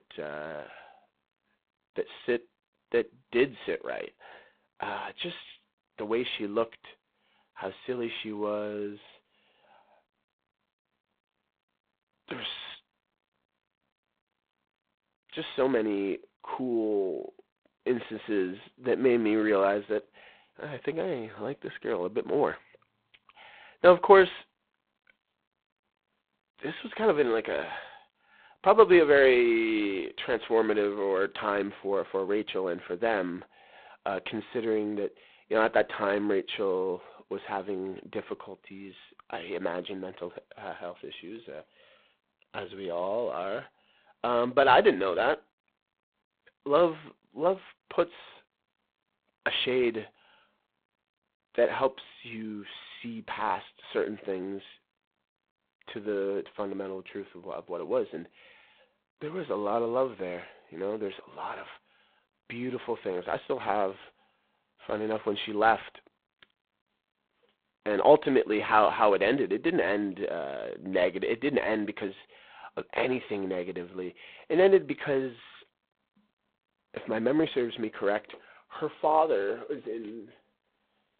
uh, that sit that did sit right. Uh, just the way she looked, how silly she was. There's just so many cool instances that made me realize that I think I like this girl a bit more. Now, of course. This was kind of in like a, probably a very transformative or time for, for Rachel and for them, uh, considering that you know at that time Rachel was having difficulties. I imagine mental health issues, uh, as we all are, um, but I didn't know that. Love love puts a shade that helps you see past certain things. To the fundamental truth of what it was. And there was a lot of love there. You know, there's a lot of beautiful things. I still have, funny enough, when she left and ultimately how, how it ended, it didn't end uh, negative. It didn't end because of anything negatively. It ended because, if my memory serves me correct, her father was in